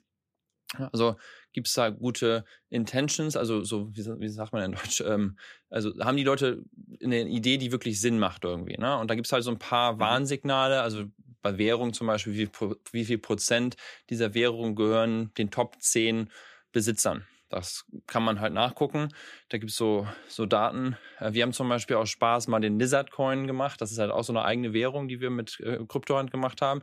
Also gibt es da gute Intentions, also so wie, wie sagt man in Deutsch, also haben die Leute eine Idee, die wirklich Sinn macht irgendwie, ne? Und da gibt es halt so ein paar Warnsignale, also bei Währung zum Beispiel, wie wie viel Prozent dieser Währung gehören den Top zehn Besitzern. Das kann man halt nachgucken. Da gibt es so, so Daten. Wir haben zum Beispiel auch Spaß mal den Lizard-Coin gemacht. Das ist halt auch so eine eigene Währung, die wir mit äh, Kryptohand gemacht haben.